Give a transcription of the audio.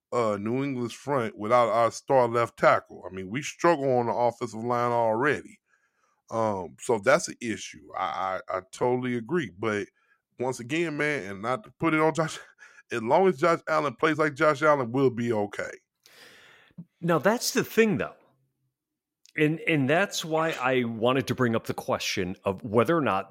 uh new england's front without our star left tackle i mean we struggle on the offensive line already um so that's an issue I, I i totally agree but once again man and not to put it on josh as long as josh allen plays like josh allen we'll be okay now that's the thing though and And that's why I wanted to bring up the question of whether or not